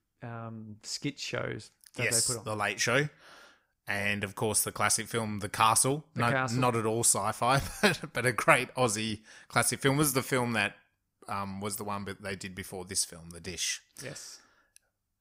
um, skit shows that yes, they put on. the late show. And, of course, the classic film, The Castle. The no, Castle. Not at all sci-fi, but, but a great Aussie classic film. It was the film that um, was the one that they did before this film, The Dish. Yes.